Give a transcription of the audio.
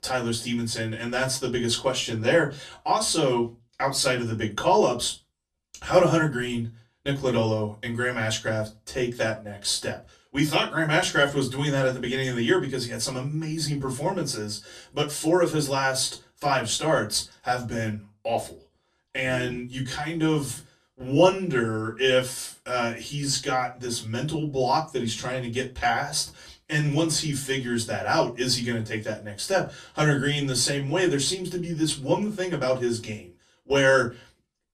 Tyler Stevenson? And that's the biggest question there. Also, outside of the big call-ups, how do Hunter Green, Nicodolo and Graham Ashcraft take that next step? We thought Graham Ashcraft was doing that at the beginning of the year because he had some amazing performances, but four of his last five starts have been awful and you kind of wonder if uh, he's got this mental block that he's trying to get past and once he figures that out is he going to take that next step hunter green the same way there seems to be this one thing about his game where